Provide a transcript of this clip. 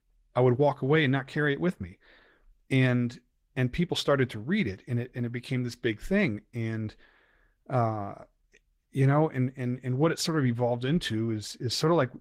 I would walk away and not carry it with me, and and people started to read it and it and it became this big thing and uh, you know and, and and what it sort of evolved into is is sort of like